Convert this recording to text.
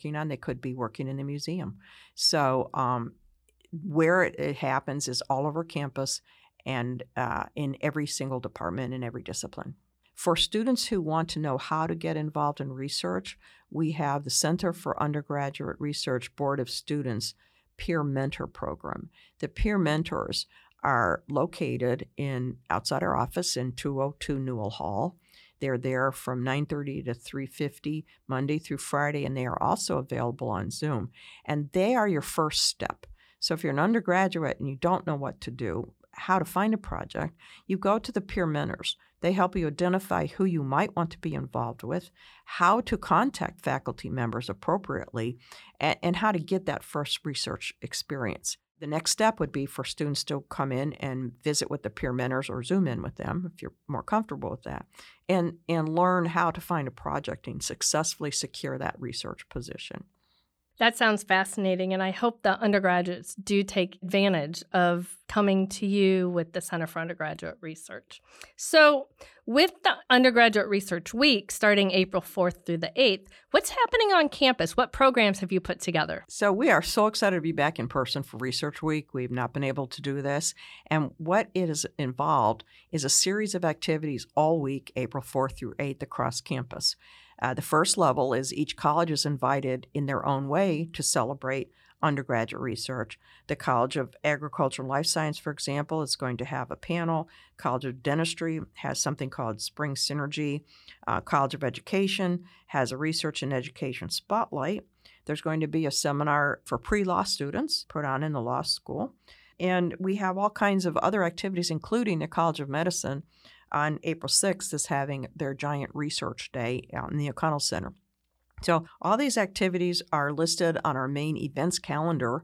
on. They could be working in the museum. So um, where it, it happens is all over campus and uh, in every single department in every discipline. For students who want to know how to get involved in research, we have the Center for Undergraduate Research Board of Students Peer Mentor program. The peer mentors are located in outside our office in 202 Newell Hall. They're there from 930 to 350 Monday through Friday, and they are also available on Zoom. And they are your first step. So if you're an undergraduate and you don't know what to do, how to find a project, you go to the peer mentors. They help you identify who you might want to be involved with, how to contact faculty members appropriately, and, and how to get that first research experience. The next step would be for students to come in and visit with the peer mentors or zoom in with them, if you're more comfortable with that, and, and learn how to find a project and successfully secure that research position that sounds fascinating and i hope the undergraduates do take advantage of coming to you with the center for undergraduate research so with the undergraduate research week starting april 4th through the 8th what's happening on campus what programs have you put together so we are so excited to be back in person for research week we've not been able to do this and what it is involved is a series of activities all week april 4th through 8th across campus uh, the first level is each college is invited in their own way to celebrate undergraduate research. The College of Agriculture and Life Science, for example, is going to have a panel. College of Dentistry has something called Spring Synergy. Uh, college of Education has a research and education spotlight. There's going to be a seminar for pre-law students put on in the law school. And we have all kinds of other activities, including the College of Medicine. On April 6th, is having their giant research day out in the O'Connell Center. So all these activities are listed on our main events calendar